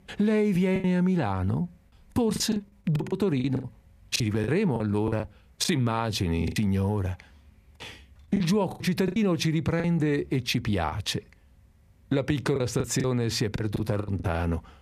Lei viene a Milano? Forse dopo Torino. Ci rivedremo allora, si immagini, signora. Il gioco cittadino ci riprende e ci piace. La piccola stazione si è perduta lontano,